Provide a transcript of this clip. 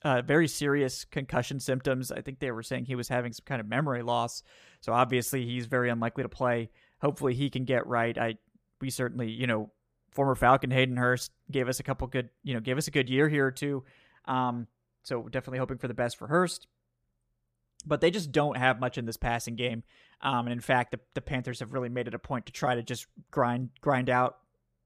very serious concussion symptoms. I think they were saying he was having some kind of memory loss, so obviously he's very unlikely to play. Hopefully, he can get right. I we certainly you know former Falcon Hayden Hurst gave us a couple good you know gave us a good year here or two um so definitely hoping for the best for Hurst but they just don't have much in this passing game um and in fact the, the Panthers have really made it a point to try to just grind grind out